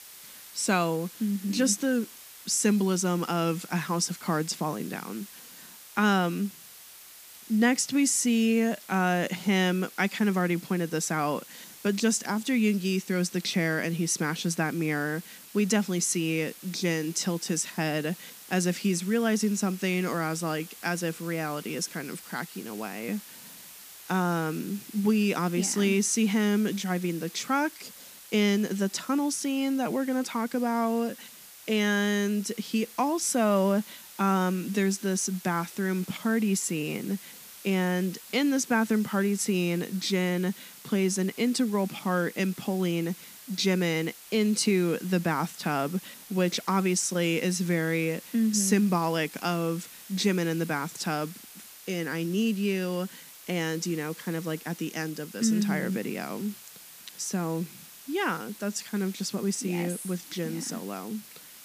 So, mm-hmm. just the symbolism of a house of cards falling down. Um, next, we see uh, him. I kind of already pointed this out, but just after Yi throws the chair and he smashes that mirror, we definitely see Jin tilt his head as if he's realizing something, or as like as if reality is kind of cracking away um we obviously yeah. see him driving the truck in the tunnel scene that we're going to talk about and he also um there's this bathroom party scene and in this bathroom party scene Jen plays an integral part in pulling Jimin into the bathtub which obviously is very mm-hmm. symbolic of Jimin in the bathtub in I need you and you know kind of like at the end of this mm-hmm. entire video so yeah that's kind of just what we see yes. with jin yeah. solo